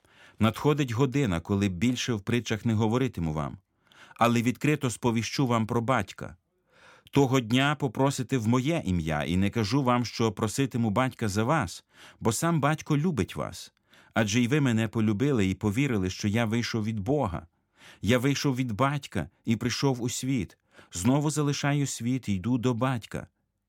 Надходить година, коли більше в притчах не говоритиму вам, але відкрито сповіщу вам про батька того дня попросите в моє ім'я і не кажу вам, що проситиму батька за вас, бо сам батько любить вас. Адже й ви мене полюбили і повірили, що я вийшов від Бога. Я вийшов від батька і прийшов у світ. Знову залишаю світ і йду до батька,